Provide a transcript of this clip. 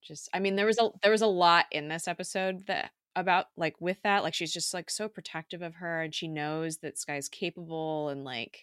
Just I mean, there was a there was a lot in this episode that, about like with that. Like she's just like so protective of her and she knows that Sky's capable and like